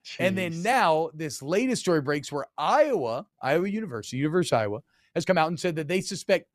and then now this latest story breaks where iowa iowa university university of iowa has come out and said that they suspect